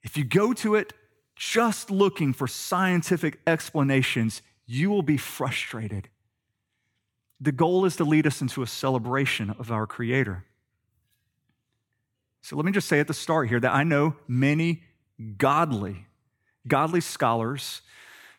If you go to it just looking for scientific explanations, you will be frustrated. The goal is to lead us into a celebration of our Creator. So let me just say at the start here that I know many godly, godly scholars